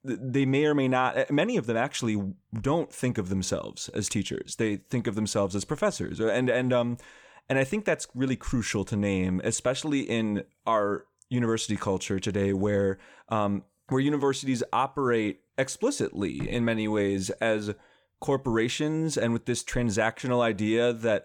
They may or may not many of them actually don't think of themselves as teachers. they think of themselves as professors and and um and I think that's really crucial to name, especially in our university culture today where um, where universities operate explicitly in many ways as, Corporations and with this transactional idea that